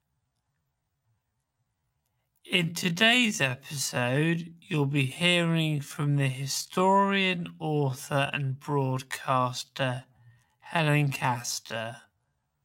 In today's episode, you'll be hearing from the historian, author, and broadcaster Helen Castor,